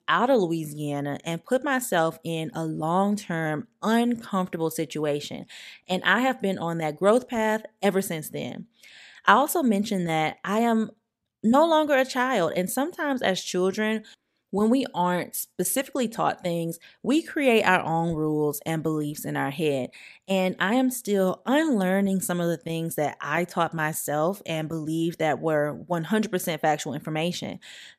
out of Louisiana and put myself in a long term, uncomfortable situation. And I have been on that growth path ever since then. I also mentioned that I am no longer a child, and sometimes as children, when we aren't specifically taught things, we create our own rules and beliefs in our head. And I am still unlearning some of the things that I taught myself and believed that were 100% factual information.